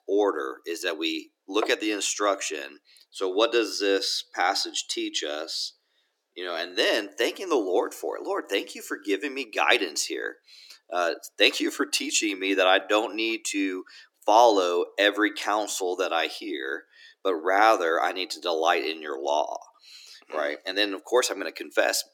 order is that we look at the instruction so what does this passage teach us you know and then thanking the lord for it lord thank you for giving me guidance here uh, thank you for teaching me that I don't need to follow every counsel that I hear, but rather I need to delight in Your law, mm. right? And then, of course, I'm going to confess,